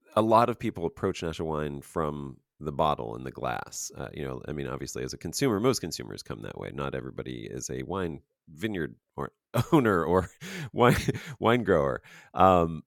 a lot of people approach national wine from the bottle and the glass, uh, you know, I mean, obviously, as a consumer, most consumers come that way. Not everybody is a wine vineyard, or owner or wine, wine grower. Um,